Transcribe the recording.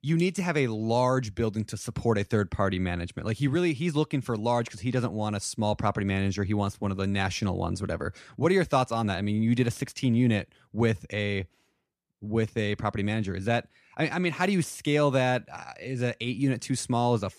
you need to have a large building to support a third party management like he really he's looking for large because he doesn't want a small property manager he wants one of the national ones whatever what are your thoughts on that i mean you did a 16 unit with a with a property manager is that i mean how do you scale that is a eight unit too small is a